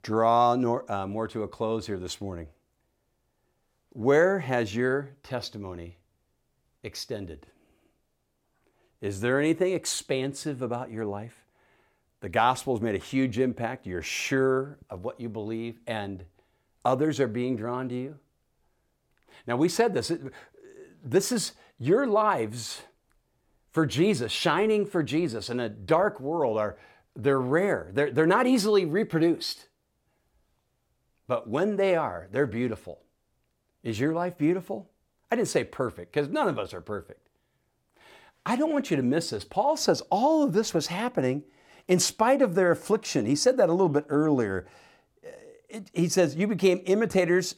Draw nor, uh, more to a close here this morning. Where has your testimony extended? Is there anything expansive about your life? The gospel's made a huge impact. You're sure of what you believe, and others are being drawn to you. Now, we said this: it, this is your lives for Jesus, shining for Jesus in a dark world, Are they're rare, they're, they're not easily reproduced. But when they are, they're beautiful. Is your life beautiful? I didn't say perfect because none of us are perfect. I don't want you to miss this. Paul says all of this was happening in spite of their affliction. He said that a little bit earlier. It, he says, You became imitators